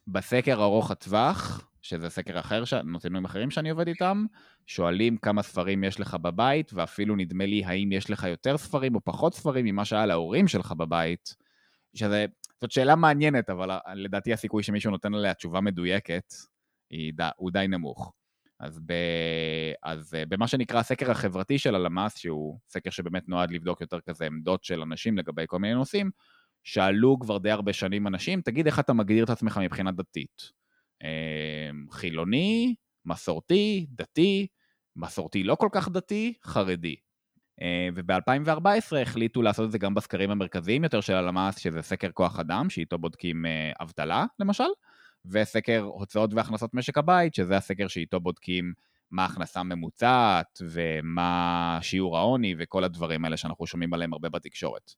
בסקר ארוך הטווח, שזה סקר אחר, נותנים אחרים שאני עובד איתם, שואלים כמה ספרים יש לך בבית, ואפילו נדמה לי האם יש לך יותר ספרים או פחות ספרים ממה שהיה להורים שלך בבית, שזאת שאלה מעניינת, אבל לדעתי הסיכוי שמישהו נותן עליה תשובה מדויקת, היא, הוא די נמוך. אז, ב... אז במה שנקרא הסקר החברתי של הלמ"ס, שהוא סקר שבאמת נועד לבדוק יותר כזה עמדות של אנשים לגבי כל מיני נושאים, שאלו כבר די הרבה שנים אנשים, תגיד איך אתה מגדיר את עצמך מבחינה דתית? חילוני, מסורתי, דתי, מסורתי לא כל כך דתי, חרדי. וב-2014 החליטו לעשות את זה גם בסקרים המרכזיים יותר של הלמ"ס, שזה סקר כוח אדם, שאיתו בודקים אבטלה, למשל. וסקר הוצאות והכנסות משק הבית, שזה הסקר שאיתו בודקים מה הכנסה ממוצעת ומה שיעור העוני וכל הדברים האלה שאנחנו שומעים עליהם הרבה בתקשורת.